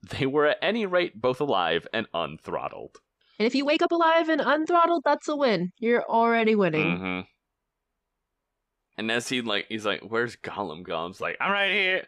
they were at any rate both alive and unthrottled. and if you wake up alive and unthrottled that's a win you're already winning. Mm-hmm. And as he like he's like, where's Gollum? Gollum's like, I'm right